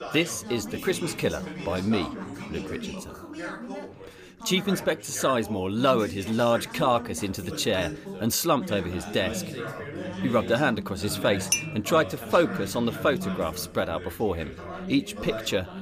This is The Christmas Killer by me, Luke Richardson. Chief Inspector Sizemore lowered his large carcass into the chair and slumped over his desk. He rubbed a hand across his face and tried to focus on the photographs spread out before him. Each picture